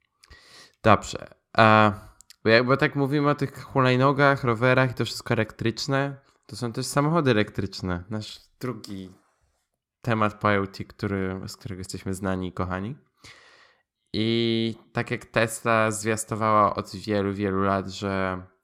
Dobrze. A, bo jakby tak mówimy o tych hulajnogach, rowerach, i to wszystko elektryczne. To są też samochody elektryczne. Nasz drugi temat, PowerT, z którego jesteśmy znani i kochani. I tak jak Tesla zwiastowała od wielu, wielu lat, że